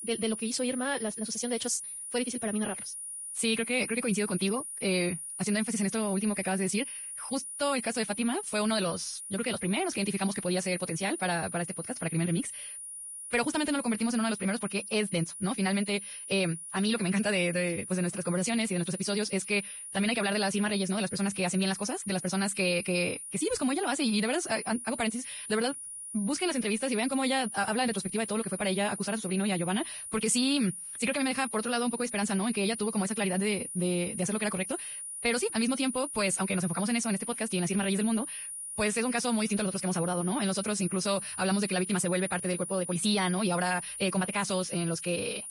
de lo que hizo Irma, la, la sucesión de hechos fue difícil para mí narrarlos. Sí, creo que, creo que coincido contigo. Eh, haciendo énfasis en esto último que acabas de decir, justo el caso de Fátima fue uno de los, yo creo que de los primeros que identificamos que podía ser potencial para, para este podcast, para Crimen Remix, pero justamente no lo convertimos en uno de los primeros porque es denso, ¿no? Finalmente, eh, a mí lo que me encanta de, de, pues de nuestras conversaciones y de nuestros episodios es que... También hay que hablar de las Irma Reyes, no de las personas que hacen bien las cosas, de las personas que, que, que sí, pues como ella lo hace. Y de verdad, hago paréntesis, de verdad, busquen las entrevistas y vean cómo ella habla en retrospectiva de todo lo que fue para ella acusar a su sobrino y a Giovanna. Porque sí, sí creo que a mí me deja, por otro lado, un poco de esperanza, ¿no? En que ella tuvo como esa claridad de, de, de hacer lo que era correcto pero sí al mismo tiempo pues aunque nos enfocamos en eso en este podcast y en las irma reyes del mundo pues es un caso muy distinto a los otros que hemos abordado no en los otros incluso hablamos de que la víctima se vuelve parte del cuerpo de policía no y ahora eh, combate casos en los que